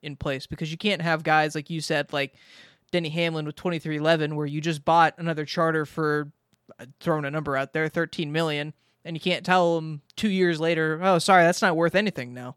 in place because you can't have guys like you said, like Denny Hamlin with 2311, where you just bought another charter for throwing a number out there 13 million. And you can't tell them two years later. Oh, sorry, that's not worth anything now.